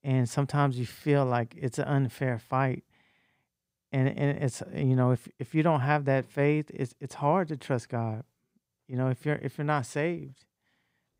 And sometimes you feel like it's an unfair fight. And, and it's you know, if, if you don't have that faith, it's, it's hard to trust God. You know, if you're if you're not saved.